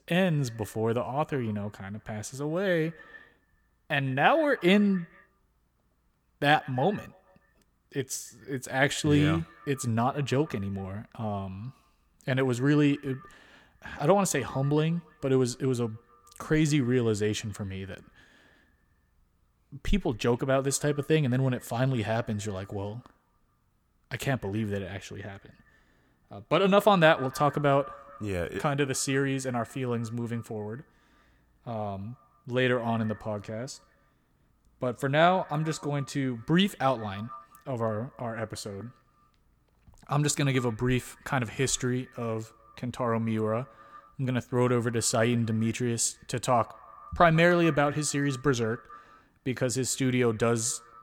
ends before the author, you know, kind of passes away. And now we're in that moment. It's it's actually yeah. it's not a joke anymore. Um, and it was really it, I don't want to say humbling, but it was it was a Crazy realization for me that people joke about this type of thing, and then when it finally happens, you're like, Well, I can't believe that it actually happened. Uh, but enough on that, we'll talk about, yeah, it- kind of the series and our feelings moving forward, um, later on in the podcast. But for now, I'm just going to brief outline of our, our episode, I'm just going to give a brief kind of history of Kentaro Miura. I'm going to throw it over to and Demetrius to talk primarily about his series Berserk because his studio does